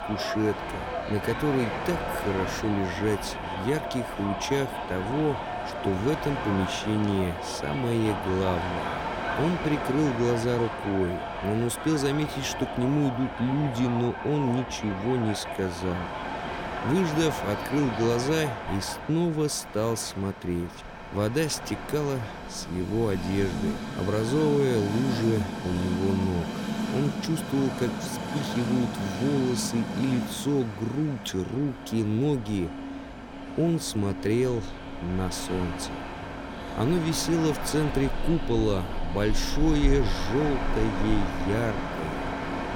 кушетка, на которой так хорошо лежать в ярких лучах того, что в этом помещении самое главное — он прикрыл глаза рукой. Он успел заметить, что к нему идут люди, но он ничего не сказал. Выждав, открыл глаза и снова стал смотреть. Вода стекала с его одежды, образовывая лужи у его ног. Он чувствовал, как вспыхивают волосы и лицо, грудь, руки, ноги. Он смотрел на солнце. Оно висело в центре купола, большое, желтое, яркое.